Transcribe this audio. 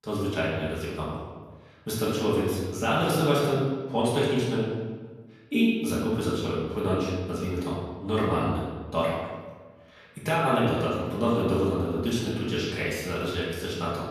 to zwyczajnie rezygnował. Wystarczyło więc zaadresować ten błąd techniczny, i zakupy zaczęły płynąć. Nazwijmy to normalnym torem. I ta anegdota, ten ponowny dowód anegdotyczny, tudzież case, zależy jak chcesz na to